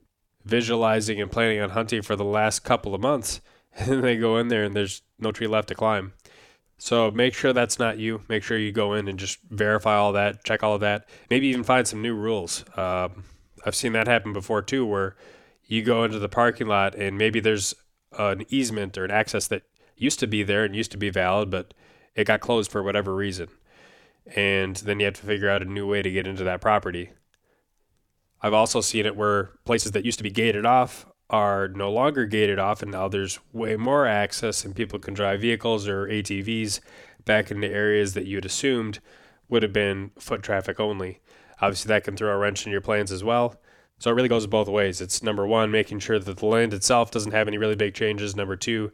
visualizing and planning on hunting for the last couple of months. And then they go in there and there's no tree left to climb. So, make sure that's not you. Make sure you go in and just verify all that, check all of that. Maybe even find some new rules. Um, I've seen that happen before too, where you go into the parking lot and maybe there's an easement or an access that used to be there and used to be valid, but it got closed for whatever reason. And then you have to figure out a new way to get into that property. I've also seen it where places that used to be gated off. Are no longer gated off, and now there's way more access, and people can drive vehicles or ATVs back into areas that you'd assumed would have been foot traffic only. Obviously, that can throw a wrench in your plans as well. So it really goes both ways. It's number one, making sure that the land itself doesn't have any really big changes. Number two,